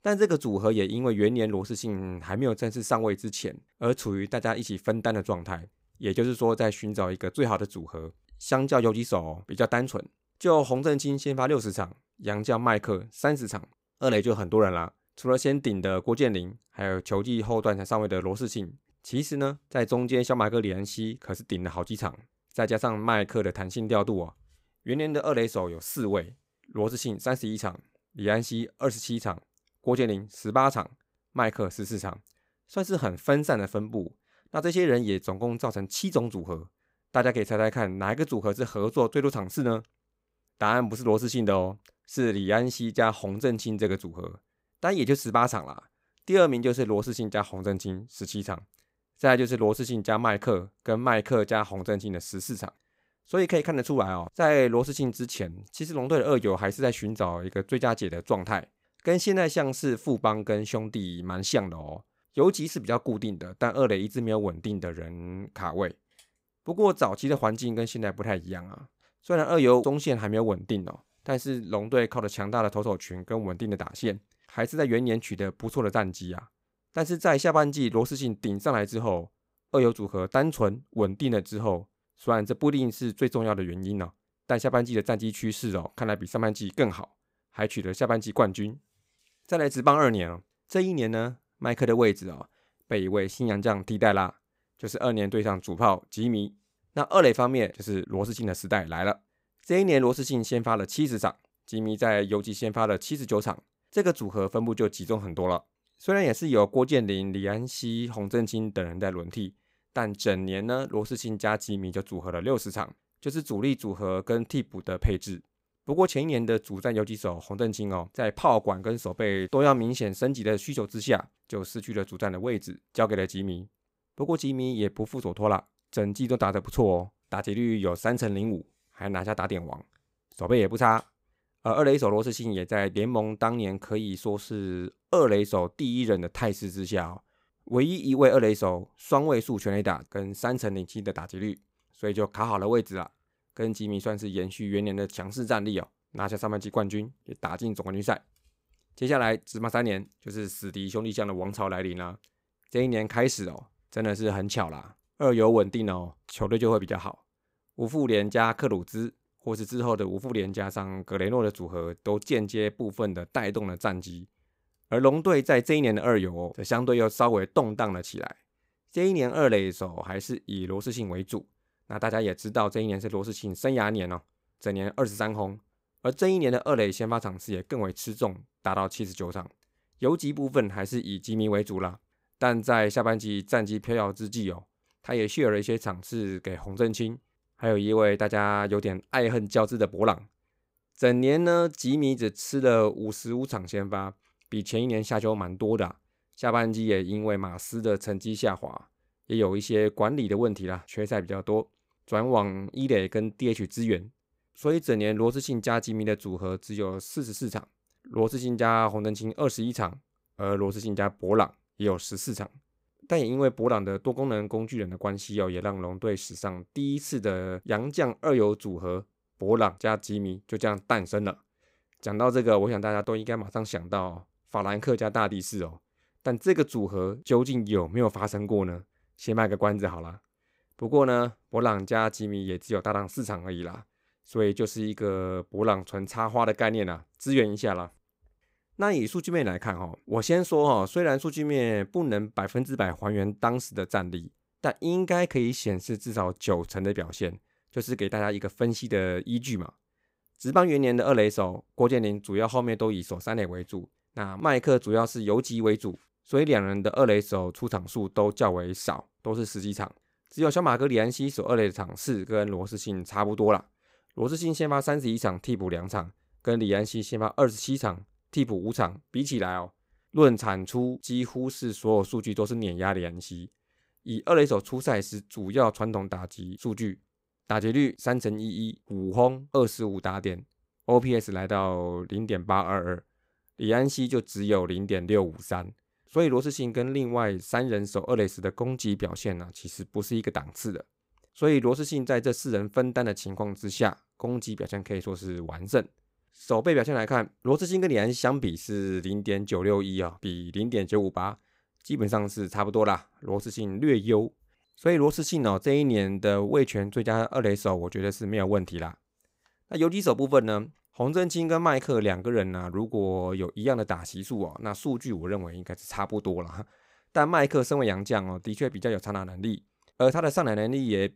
但这个组合也因为元年罗士信还没有正式上位之前，而处于大家一起分担的状态。也就是说，在寻找一个最好的组合。相较游击手比较单纯，就洪镇清先发六十场，杨教麦克三十场，二垒就很多人啦，除了先顶的郭建林，还有球技后段才上位的罗士信。其实呢，在中间小马哥李安熙可是顶了好几场，再加上麦克的弹性调度啊。元年的二垒手有四位，罗世信三十一场，李安熙二十七场。郭建林十八场，麦克十四场，算是很分散的分布。那这些人也总共造成七种组合，大家可以猜猜看哪一个组合是合作最多场次呢？答案不是罗世信的哦，是李安熙加洪正清这个组合，但也就十八场啦。第二名就是罗世信加洪正清十七场，再来就是罗世信加麦克跟麦克加洪正清的十四场。所以可以看得出来哦，在罗世信之前，其实龙队的二友还是在寻找一个最佳解的状态。跟现在像是富邦跟兄弟蛮像的哦，尤其是比较固定的，但二垒一直没有稳定的人卡位。不过早期的环境跟现在不太一样啊。虽然二游中线还没有稳定哦，但是龙队靠着强大的投手群跟稳定的打线，还是在元年取得不错的战绩啊。但是在下半季罗世信顶上来之后，二游组合单纯稳定了之后，虽然这不一定是最重要的原因哦，但下半季的战绩趋势哦，看来比上半季更好，还取得下半季冠军。再来值班二年哦，这一年呢，麦克的位置啊、哦、被一位新洋将替代啦，就是二年对上主炮吉米。那二垒方面就是罗斯信的时代来了，这一年罗斯信先发了七十场，吉米在游击先发了七十九场，这个组合分布就集中很多了。虽然也是由郭建林、李安熙、洪振清等人在轮替，但整年呢，罗斯信加吉米就组合了六十场，就是主力组合跟替补的配置。不过前一年的主战游击手洪镇清哦，在炮管跟手背都要明显升级的需求之下，就失去了主战的位置，交给了吉米。不过吉米也不负所托啦，整季都打得不错哦，打击率有三乘零五，还拿下打点王，手背也不差。而二垒手罗士信也在联盟当年可以说是二垒手第一人的态势之下、哦，唯一一位二垒手双位数全垒打跟三乘零七的打击率，所以就卡好了位置了。跟吉米算是延续元年的强势战力哦，拿下上半季冠军，也打进总冠军赛。接下来只骂三年就是史迪兄弟将的王朝来临啦、啊。这一年开始哦，真的是很巧啦。二游稳定哦，球队就会比较好。无复联加克鲁兹，或是之后的无复联加上格雷诺的组合，都间接部分的带动了战绩。而龙队在这一年的二游、哦，则相对又稍微动荡了起来。这一年二垒手还是以罗士信为主。那大家也知道，这一年是罗士信生涯年哦，整年二十三轰，而这一年的二垒先发场次也更为吃重，达到七十九场。游击部分还是以吉米为主了，但在下半季战绩飘摇之际哦，他也 share 了一些场次给洪振清，还有一位大家有点爱恨交织的博朗。整年呢，吉米只吃了五十五场先发，比前一年下球蛮多的、啊。下半季也因为马斯的成绩下滑。也有一些管理的问题啦，缺赛比较多，转往伊垒跟 DH 资源，所以整年罗斯信加吉米的组合只有四十四场，罗斯信加洪镇清二十一场，而罗斯信加博朗也有十四场，但也因为博朗的多功能工具人的关系、哦，也让龙队史上第一次的洋将二友组合博朗加吉米就这样诞生了。讲到这个，我想大家都应该马上想到法兰克加大地士哦，但这个组合究竟有没有发生过呢？先卖个关子好了。不过呢，博朗加吉米也只有搭档市场而已啦，所以就是一个博朗纯插花的概念啦、啊，支援一下啦。那以数据面来看、哦，哈，我先说哈、哦，虽然数据面不能百分之百还原当时的战力，但应该可以显示至少九成的表现，就是给大家一个分析的依据嘛。值班元年的二垒手郭建林主要后面都以守三垒为主，那麦克主要是游击为主。所以两人的二垒手出场数都较为少，都是十几场。只有小马哥李安西所二垒的场次跟罗世信差不多了。罗世信先发三十一场，替补两场；跟李安西先发二十七场，替补五场。比起来哦，论产出几乎是所有数据都是碾压李安西。以二垒手出赛时主要传统打击数据，打击率三乘一一，五轰二十五打点，OPS 来到零点八二二，李安西就只有零点六五三。所以罗世信跟另外三人守二垒时的攻击表现呢、啊，其实不是一个档次的。所以罗世信在这四人分担的情况之下，攻击表现可以说是完胜。守备表现来看，罗世信跟李安相比是零点九六一啊，比零点九五八，基本上是差不多啦。罗世信略优。所以罗世信哦，这一年的位权最佳二垒手，我觉得是没有问题啦。那游击手部分呢？洪镇清跟麦克两个人呢、啊，如果有一样的打席数哦，那数据我认为应该是差不多了。但麦克身为洋将哦，的确比较有插打能力，而他的上篮能力也